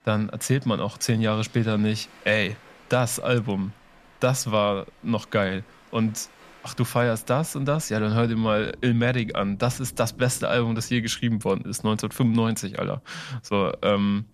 dann erzählt man auch zehn Jahre später nicht, ey, das Album, das war noch geil und. Ach, du feierst das und das. Ja, dann hör dir mal Madic an. Das ist das beste Album, das je geschrieben worden ist, 1995, Alter. So, ähm,